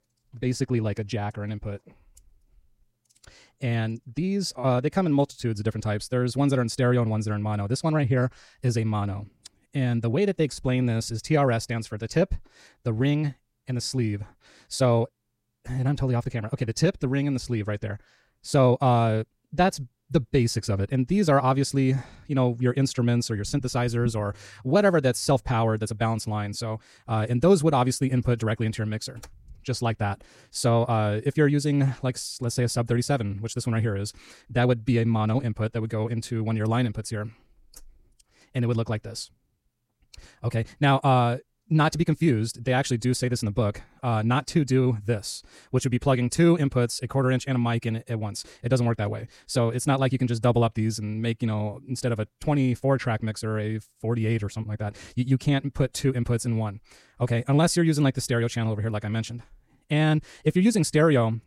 basically like a jack or an input. And these uh, they come in multitudes of different types. There's ones that are in stereo and ones that are in mono. This one right here is a mono. And the way that they explain this is TRS stands for the tip, the ring, and the sleeve. So and I'm totally off the camera. Okay, the tip, the ring and the sleeve right there. So, uh that's the basics of it. And these are obviously, you know, your instruments or your synthesizers or whatever that's self-powered, that's a balanced line. So, uh and those would obviously input directly into your mixer. Just like that. So, uh if you're using like let's say a sub 37, which this one right here is, that would be a mono input that would go into one of your line inputs here. And it would look like this. Okay, now, uh, not to be confused, they actually do say this in the book uh, not to do this, which would be plugging two inputs, a quarter inch and a mic, in it at once. It doesn't work that way. So it's not like you can just double up these and make, you know, instead of a 24 track mixer, a 48 or something like that you, you can't put two inputs in one okay unless you're using like the stereo channel over here like i mentioned and if you're using stereo